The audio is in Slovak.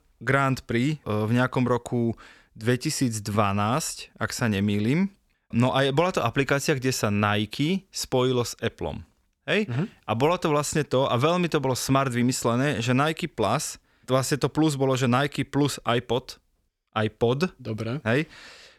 Grand Prix v nejakom roku 2012, ak sa nemýlim. No a bola to aplikácia, kde sa Nike spojilo s Appleom. Hej? Uh-huh. A bolo to vlastne to a veľmi to bolo smart vymyslené, že Nike Plus, vlastne to plus bolo, že Nike Plus iPod, iPod. Dobre. Hej?